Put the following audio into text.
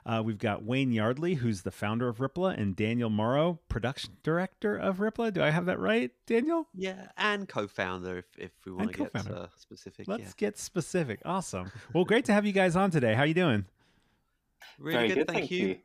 Uh, we've got Wayne Yardley, who's the founder of Rippla, and Daniel Morrow, production director of Rippla. Do I have that right, Daniel? Yeah, and co founder, if, if we want and to co-founder. get uh, specific. Let's yeah. get specific. Awesome. well, great to have you guys on today. How are you doing? Really Very good. good. Thank, Thank you. you.